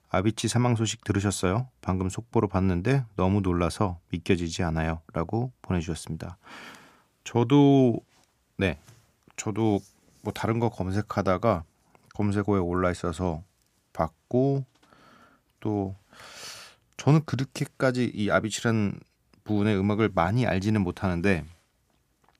아비치 사망 소식 들으셨어요? 방금 속보로 봤는데 너무 놀라서 믿겨지지 않아요.라고 보내주셨습니다. 저도 네 저도 뭐 다른 거 검색하다가 검색어에 올라있어서 받고 또. 저는 그렇게까지 이 아비치라는 분의 음악을 많이 알지는 못하는데